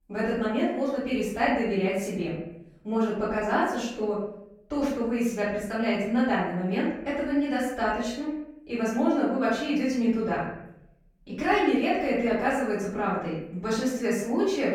В этот момент можно перестать доверять себе может показаться, что то, что вы из себя представляете на данный момент, этого недостаточно, и, возможно, вы вообще идете не туда. И крайне редко это оказывается правдой. В большинстве случаев